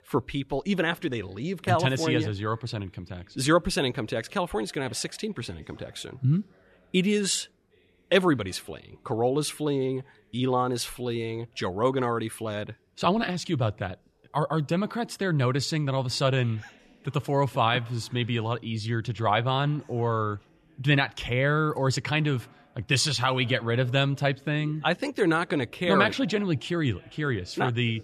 for people, even after they leave California. And Tennessee has a zero percent income tax. Zero percent income tax. California's going to have a sixteen percent income tax soon. Mm-hmm. It is. Everybody's fleeing. Corolla's fleeing. Elon is fleeing. Joe Rogan already fled. So I want to ask you about that. Are are Democrats there noticing that all of a sudden that the four hundred five is maybe a lot easier to drive on, or? Do they not care, or is it kind of like this is how we get rid of them type thing? I think they're not going to care. No, I'm actually it. generally curi- curious not. for the